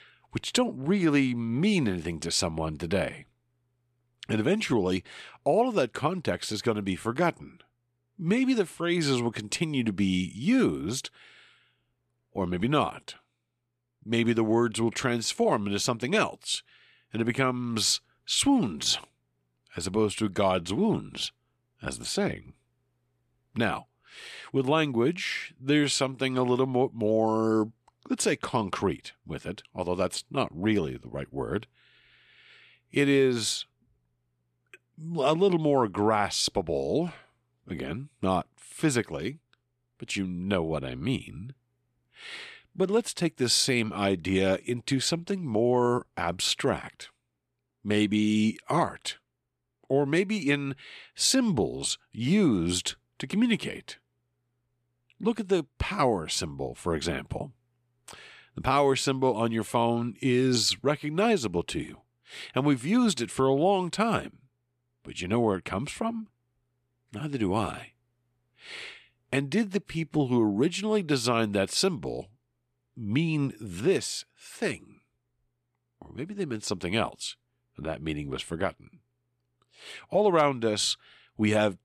which don't really mean anything to someone today. And eventually, all of that context is going to be forgotten. Maybe the phrases will continue to be used, or maybe not. Maybe the words will transform into something else, and it becomes swoons, as opposed to God's wounds, as the saying. Now, with language, there's something a little more. Let's say concrete with it, although that's not really the right word. It is a little more graspable, again, not physically, but you know what I mean. But let's take this same idea into something more abstract, maybe art, or maybe in symbols used to communicate. Look at the power symbol, for example. The power symbol on your phone is recognizable to you, and we've used it for a long time. But you know where it comes from? Neither do I. And did the people who originally designed that symbol mean this thing? Or maybe they meant something else, and that meaning was forgotten. All around us, we have